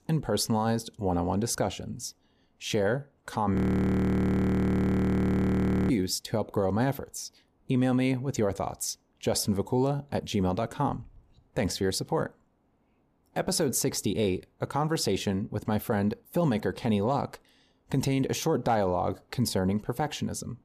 and personalized one on one discussions. Share, comment, reviews to help grow my efforts. Email me with your thoughts. JustinVacula at gmail.com. Thanks for your support. Episode sixty eight, a conversation with my friend Filmmaker Kenny Luck, Contained a short dialogue concerning perfectionism.